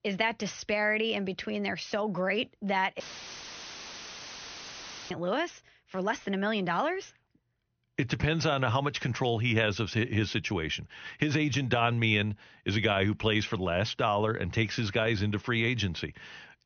is that disparity in between there so great that it St. Louis for less than a million dollars? It depends on how much control he has of his situation. His agent, Don Meehan, is a guy who plays for the last dollar and takes his guys into free agency.